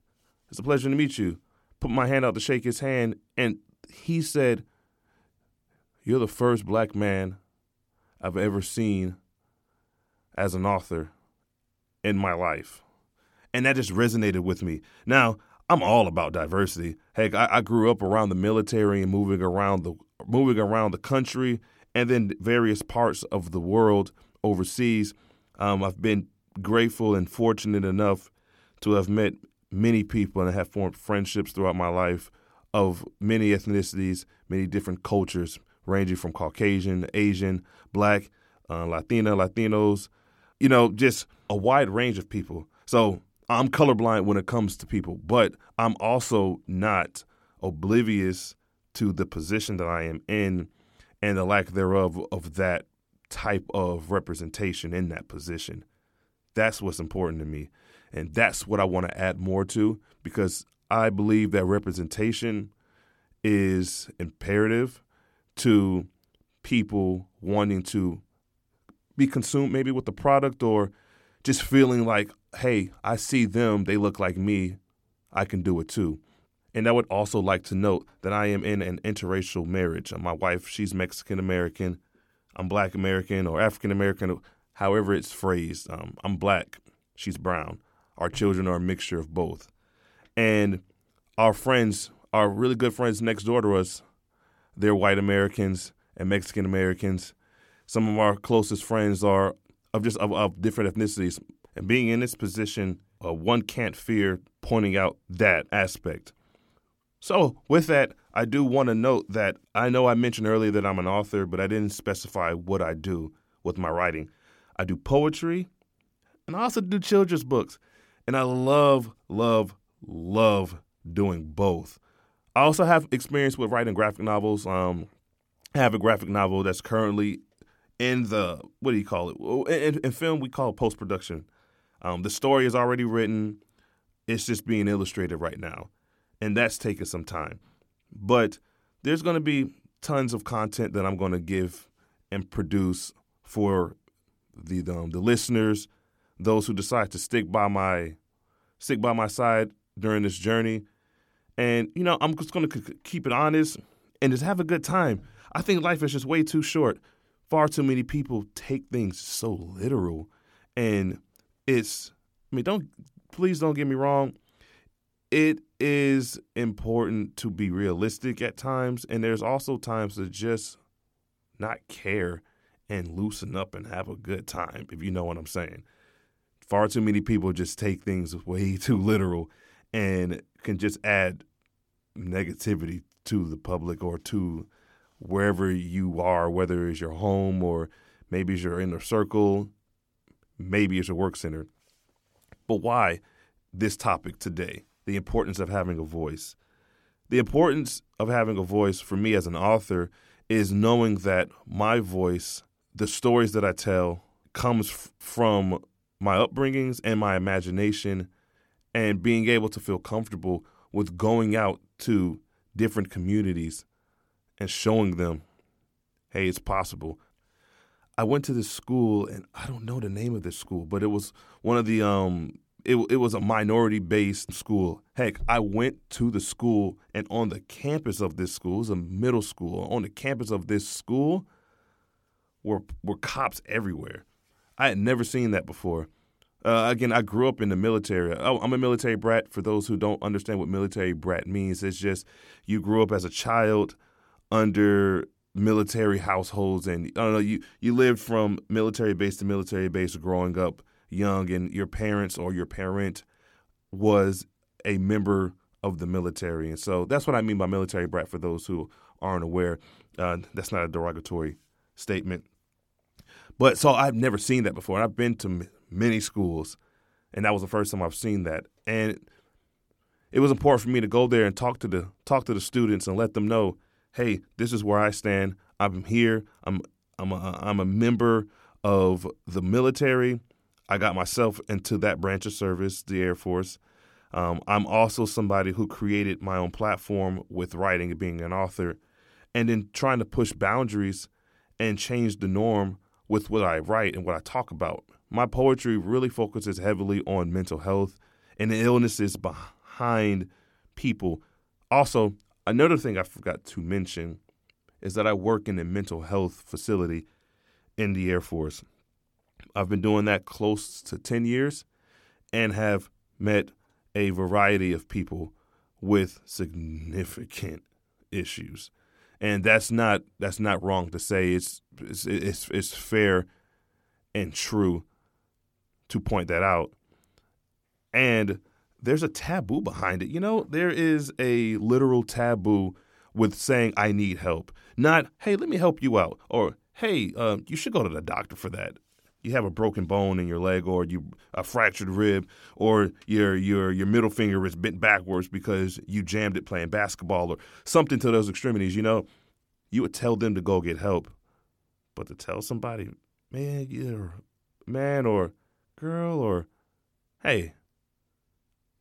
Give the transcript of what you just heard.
It's a pleasure to meet you. Put my hand out to shake his hand. And he said, You're the first black man I've ever seen. As an author, in my life, and that just resonated with me. Now I'm all about diversity. Heck, I, I grew up around the military and moving around the moving around the country, and then various parts of the world overseas. Um, I've been grateful and fortunate enough to have met many people and have formed friendships throughout my life of many ethnicities, many different cultures, ranging from Caucasian, Asian, Black, uh, Latina, Latinos. You know, just a wide range of people. So I'm colorblind when it comes to people, but I'm also not oblivious to the position that I am in and the lack thereof of that type of representation in that position. That's what's important to me. And that's what I want to add more to because I believe that representation is imperative to people wanting to. Be consumed maybe with the product or just feeling like, hey, I see them, they look like me, I can do it too. And I would also like to note that I am in an interracial marriage. My wife, she's Mexican American, I'm black American or African American, however it's phrased. Um, I'm black, she's brown. Our children are a mixture of both. And our friends, our really good friends next door to us, they're white Americans and Mexican Americans. Some of our closest friends are of just of, of different ethnicities, and being in this position, uh, one can't fear pointing out that aspect. So, with that, I do want to note that I know I mentioned earlier that I'm an author, but I didn't specify what I do with my writing. I do poetry, and I also do children's books, and I love love love doing both. I also have experience with writing graphic novels. Um, I have a graphic novel that's currently in the what do you call it in, in film we call it post production. Um, the story is already written. It's just being illustrated right now. And that's taking some time. But there's going to be tons of content that I'm going to give and produce for the the, um, the listeners, those who decide to stick by my stick by my side during this journey. And you know, I'm just going to keep it honest and just have a good time. I think life is just way too short. Far too many people take things so literal, and it's, I mean, don't, please don't get me wrong. It is important to be realistic at times, and there's also times to just not care and loosen up and have a good time, if you know what I'm saying. Far too many people just take things way too literal and can just add negativity to the public or to, Wherever you are, whether it's your home or maybe it's your inner circle, maybe it's your work center. But why this topic today the importance of having a voice? The importance of having a voice for me as an author is knowing that my voice, the stories that I tell, comes from my upbringings and my imagination and being able to feel comfortable with going out to different communities. And showing them, hey, it's possible. I went to this school, and I don't know the name of this school, but it was one of the. Um, it it was a minority based school. Heck, I went to the school, and on the campus of this school, it was a middle school. On the campus of this school, were were cops everywhere. I had never seen that before. Uh, again, I grew up in the military. Oh, I'm a military brat. For those who don't understand what military brat means, it's just you grew up as a child under military households and I don't know you you lived from military base to military base growing up young and your parents or your parent was a member of the military and so that's what I mean by military brat for those who aren't aware uh, that's not a derogatory statement but so I've never seen that before and I've been to many schools and that was the first time I've seen that and it was important for me to go there and talk to the talk to the students and let them know Hey, this is where I stand. I'm here I' I'm, I'm, a, I'm a member of the military. I got myself into that branch of service, the Air Force. Um, I'm also somebody who created my own platform with writing, being an author and then trying to push boundaries and change the norm with what I write and what I talk about. My poetry really focuses heavily on mental health and the illnesses behind people. Also, Another thing I forgot to mention is that I work in a mental health facility in the Air Force. I've been doing that close to 10 years and have met a variety of people with significant issues. And that's not that's not wrong to say it's it's it's, it's fair and true to point that out. And there's a taboo behind it, you know. There is a literal taboo with saying "I need help," not "Hey, let me help you out," or "Hey, uh, you should go to the doctor for that." You have a broken bone in your leg, or you a fractured rib, or your your your middle finger is bent backwards because you jammed it playing basketball, or something to those extremities. You know, you would tell them to go get help, but to tell somebody, man, you're man, or girl, or hey